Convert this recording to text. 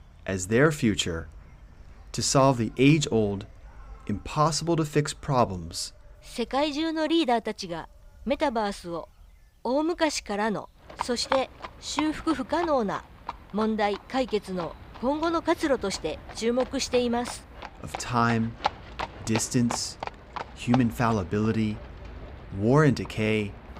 as their future to solve the age old, impossible to fix problems. Of time, distance, human fallibility, war and